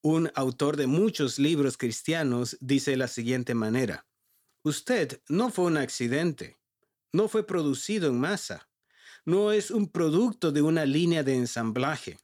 un autor de muchos libros cristianos, dice de la siguiente manera, usted no fue un accidente, no fue producido en masa, no es un producto de una línea de ensamblaje.